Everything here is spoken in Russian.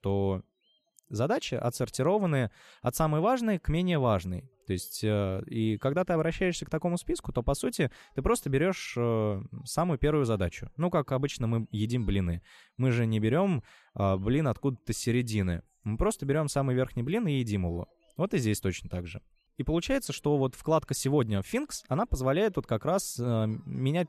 задачи отсортированы от самой важной к менее важной. То есть, и когда ты обращаешься к такому списку, то по сути ты просто берешь самую первую задачу. Ну, как обычно, мы едим блины. Мы же не берем блин откуда-то середины. Мы просто берем самый верхний блин и едим его. Вот и здесь точно так же. И получается, что вот вкладка сегодня в финкс, она позволяет вот как раз